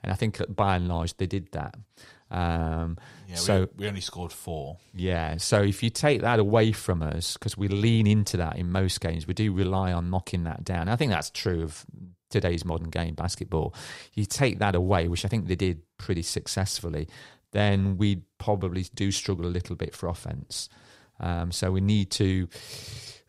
And I think by and large, they did that um yeah, so we only scored four yeah so if you take that away from us because we lean into that in most games we do rely on knocking that down i think that's true of today's modern game basketball you take that away which i think they did pretty successfully then we probably do struggle a little bit for offense um so we need to